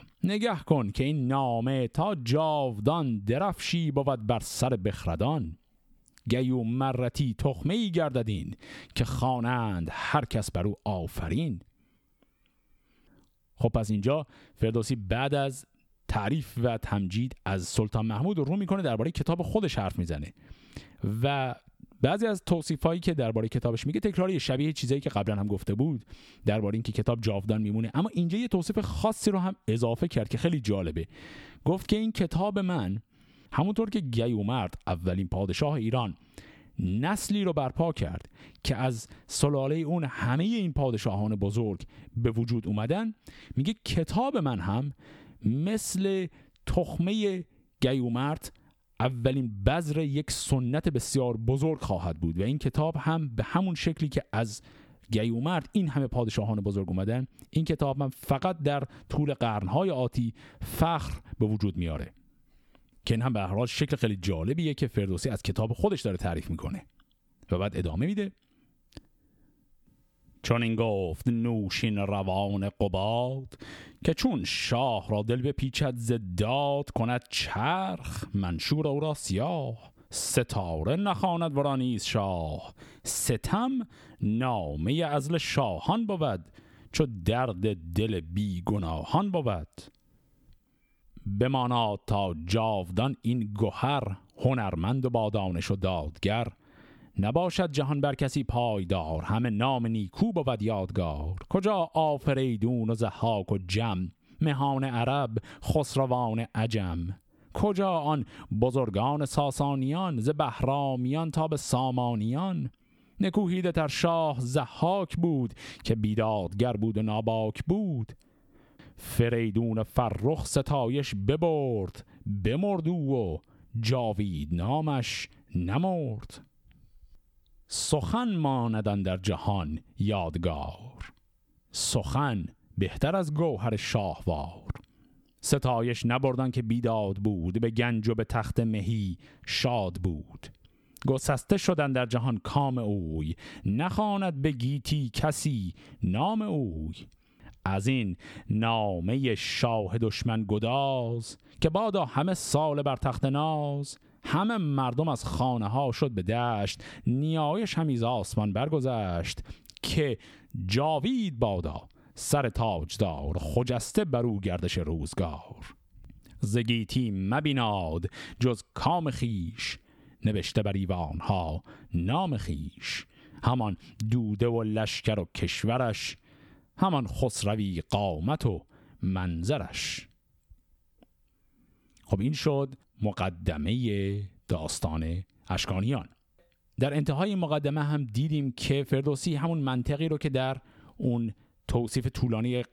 نگه کن که این نامه تا جاودان درفشی بود بر سر بخردان گیو مرتی تخمه ای گرددین که خانند هر کس بر او آفرین خب پس اینجا فردوسی بعد از تعریف و تمجید از سلطان محمود رو میکنه درباره کتاب خودش حرف میزنه و بعضی از هایی که درباره کتابش میگه تکراری شبیه چیزایی که قبلا هم گفته بود در اینکه که کتاب جاودان میمونه اما اینجا یه توصیف خاصی رو هم اضافه کرد که خیلی جالبه گفت که این کتاب من همونطور که گیومرد اولین پادشاه ایران نسلی رو برپا کرد که از سلاله اون همه این پادشاهان بزرگ به وجود اومدن میگه کتاب من هم مثل تخمه گیومرد اولین بذر یک سنت بسیار بزرگ خواهد بود و این کتاب هم به همون شکلی که از گی این همه پادشاهان بزرگ اومدن این کتاب من فقط در طول قرنهای آتی فخر به وجود میاره که این هم به احراج شکل خیلی جالبیه که فردوسی از کتاب خودش داره تعریف میکنه و بعد ادامه میده چون این گفت نوشین روان قباد که چون شاه را دل به پیچت زداد کند چرخ منشور او را سیاه ستاره نخاند برانیز شاه ستم نامه ازل شاهان بود چو درد دل بی گناهان بود بمانا تا جاودان این گوهر هنرمند و بادانش و دادگر نباشد جهان بر کسی پایدار همه نام نیکو بود یادگار کجا آفریدون و زحاک و جم مهان عرب خسروان عجم کجا آن بزرگان ساسانیان ز بهرامیان تا به سامانیان نکوهیده تر شاه زحاک بود که بیدادگر بود و ناباک بود فریدون فرخ ستایش ببرد بمردو و جاوید نامش نمرد سخن ماندن در جهان یادگار سخن بهتر از گوهر شاهوار ستایش نبردن که بیداد بود به گنج و به تخت مهی شاد بود گسسته شدن در جهان کام اوی نخواند به گیتی کسی نام اوی از این نامه شاه دشمن گداز که بادا همه سال بر تخت ناز همه مردم از خانه ها شد به دشت نیایش همیز آسمان برگذشت که جاوید بادا سر تاجدار خجسته بر او گردش روزگار زگیتی مبیناد جز کام خیش نوشته بری و آنها نام خیش همان دوده و لشکر و کشورش همان خسروی قامت و منظرش خب این شد مقدمه داستان اشکانیان در انتهای مقدمه هم دیدیم که فردوسی همون منطقی رو که در اون توصیف طولانی